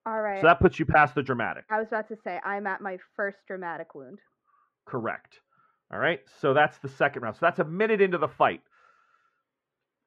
All right. So that puts you past the dramatic. I was about to say I'm at my first dramatic wound. Correct. All right. So that's the second round. So that's a minute into the fight.